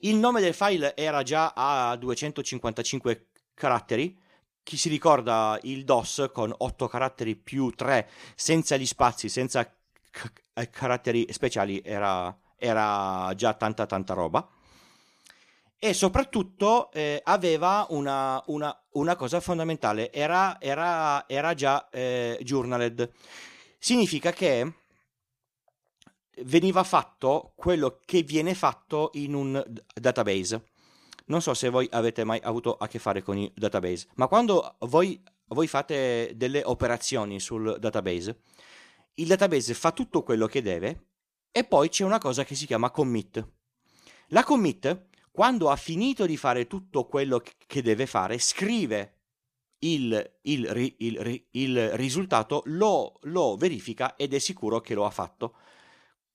il nome del file era già a 255 caratteri chi si ricorda il DOS con 8 caratteri più 3 senza gli spazi, senza c- caratteri speciali era, era già tanta, tanta roba e soprattutto eh, aveva una, una, una cosa fondamentale: era, era, era già eh, journaled. Significa che veniva fatto quello che viene fatto in un d- database. Non so se voi avete mai avuto a che fare con i database, ma quando voi, voi fate delle operazioni sul database, il database fa tutto quello che deve e poi c'è una cosa che si chiama commit. La commit, quando ha finito di fare tutto quello che deve fare, scrive il, il, il, il, il risultato, lo, lo verifica ed è sicuro che lo ha fatto.